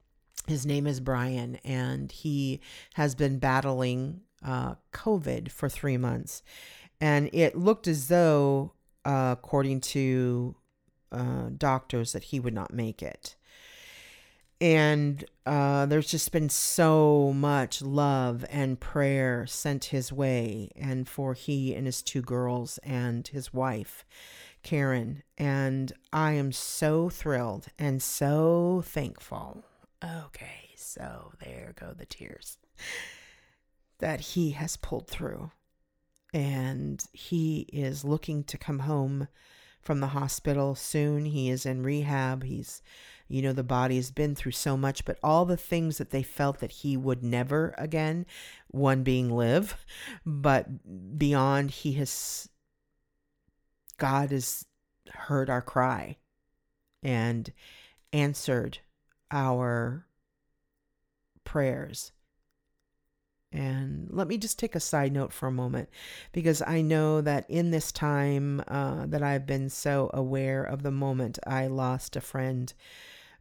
his name is brian and he has been battling uh, covid for three months and it looked as though uh, according to uh, doctors that he would not make it and uh, there's just been so much love and prayer sent his way and for he and his two girls and his wife karen and i am so thrilled and so thankful Okay so there go the tears that he has pulled through and he is looking to come home from the hospital soon he is in rehab he's you know the body has been through so much but all the things that they felt that he would never again one being live but beyond he has god has heard our cry and answered our prayers, and let me just take a side note for a moment, because I know that in this time uh, that I've been so aware of the moment, I lost a friend